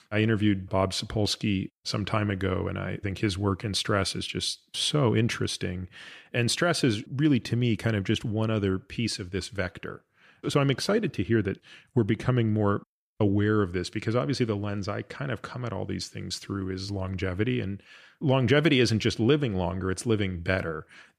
I interviewed Bob Sapolsky some time ago, and I think his work in stress is just so interesting. And stress is really, to me, kind of just one other piece of this vector. So I'm excited to hear that we're becoming more. Aware of this because obviously, the lens I kind of come at all these things through is longevity, and longevity isn't just living longer, it's living better.